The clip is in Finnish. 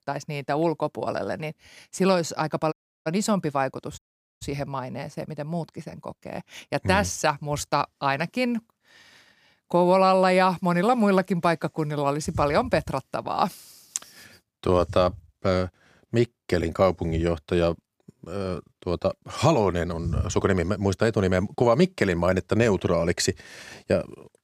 niitä ulkopuolelle, niin sillä olisi aika paljon isompi vaikutus siihen maineeseen, miten muutkin sen kokee. Ja mm. tässä musta ainakin Kouvolalla ja monilla muillakin paikkakunnilla olisi paljon petrattavaa. Tuota, Mikkelin kaupunginjohtaja tuota, Halonen on sukunimi, muista etunimeä, kuvaa Mikkelin mainetta neutraaliksi. Ja